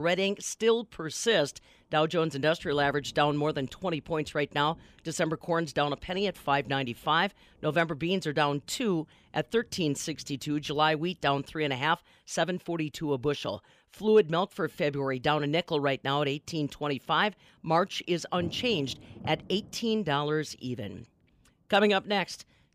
red ink still persists. Dow Jones Industrial Average down more than twenty points right now. December corn's down a penny at five ninety-five. November beans are down two at thirteen sixty-two. July wheat down three and a half, 7.42 a bushel. Fluid milk for February down a nickel right now at eighteen twenty-five. March is unchanged at eighteen dollars even. Coming up next.